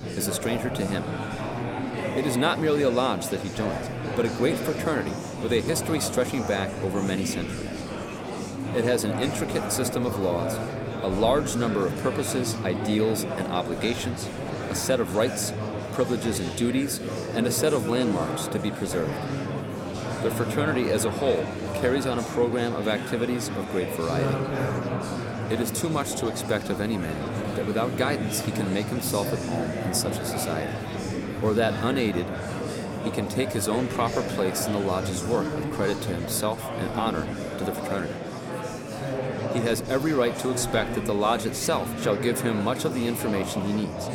is a stranger to him. It is not merely a lodge that he joins, but a great fraternity with a history stretching back over many centuries. It has an intricate system of laws, a large number of purposes, ideals, and obligations, a set of rights, privileges, and duties, and a set of landmarks to be preserved. The fraternity as a whole carries on a program of activities of great variety. It is too much to expect of any man that without guidance he can make himself at home in such a society or that unaided he can take his own proper place in the lodge's work with credit to himself and honor to the fraternity. He has every right to expect that the lodge itself shall give him much of the information he needs.